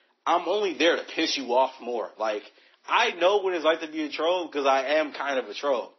I'm only there to piss you off more, like. I know what it's like to be a troll cuz I am kind of a troll.